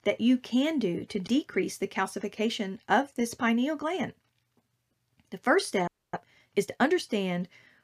that you can do to decrease the calcification of this pineal gland. The first step is to understand